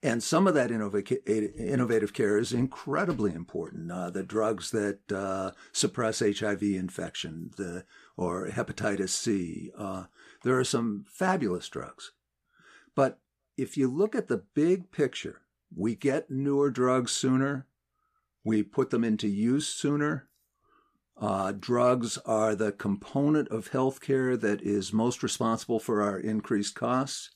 and some of that innovative care is incredibly important. Uh, the drugs that uh, suppress HIV infection, the or hepatitis C, uh, there are some fabulous drugs. But if you look at the big picture, we get newer drugs sooner, we put them into use sooner. Uh, drugs are the component of health care that is most responsible for our increased costs.